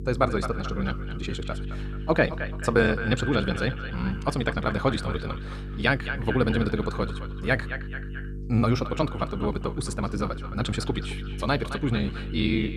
To jest bardzo istotne, szczególnie w dzisiejszych czasach. Ok, co by nie przedłużać więcej, o co mi tak naprawdę chodzi z tą rutyną? Jak w ogóle będziemy do tego podchodzić? Jak, no już od początku warto byłoby to usystematyzować? Na czym się skupić? Co najpierw, co później? I